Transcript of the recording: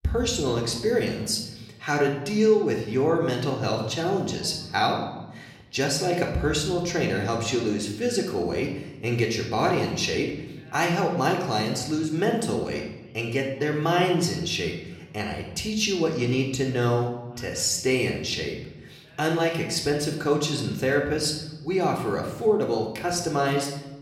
personal experience how to deal with your mental health challenges. How? Just like a personal trainer helps you lose physical weight and get your body in shape, I help my clients lose mental weight and get their minds in shape. And I teach you what you need to know to stay in shape. Unlike expensive coaches and therapists, we offer affordable, customized